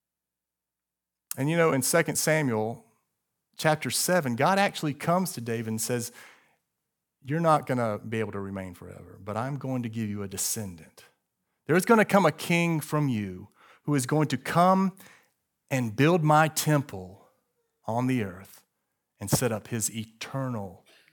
and you know in 2 samuel chapter 7 god actually comes to david and says you're not going to be able to remain forever but i'm going to give you a descendant there is going to come a king from you who is going to come and build my temple on the earth and set up his eternal